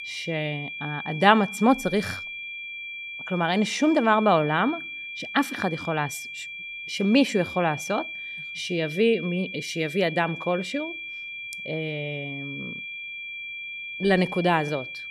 שהאדם עצמו צריך כלומר אין שום דבר בעולם שאף אחד יכול לעשות שמישהו יכול לעשות שיביא, שיביא אדם כלשהו לנקודה הזאת